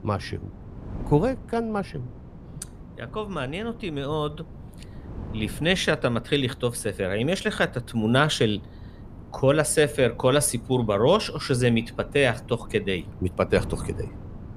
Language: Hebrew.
משהו. קורה כאן משהו. יעקב, מעניין אותי מאוד, לפני שאתה מתחיל לכתוב ספר, האם יש לך את התמונה של כל הספר, כל הסיפור בראש, או שזה מתפתח תוך כדי? מתפתח תוך כדי.